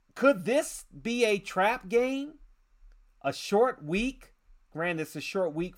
Could this be a trap game? A short week, granted, it's a short week